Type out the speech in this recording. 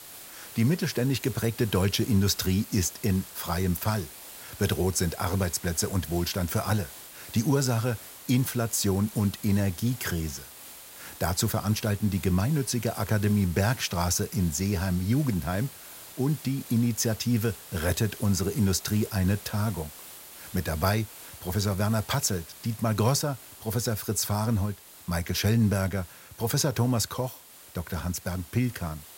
Die mittelständig geprägte deutsche Industrie ist in freiem Fall. Bedroht sind Arbeitsplätze und Wohlstand für alle. Die Ursache Inflation und Energiekrise. Dazu veranstalten die gemeinnützige Akademie Bergstraße in Seeheim Jugendheim und die Initiative Rettet unsere Industrie eine Tagung. Mit dabei Professor Werner Patzelt, Dietmar Grosser, Professor Fritz Fahrenhold, Michael Schellenberger, Professor Thomas Koch, Dr. hans bernd Pilkan,